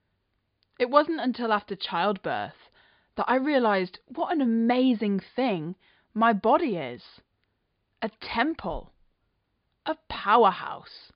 It wasn't until after childbirth. That I realised what an amazing thing my body is a temple, a powerhouse,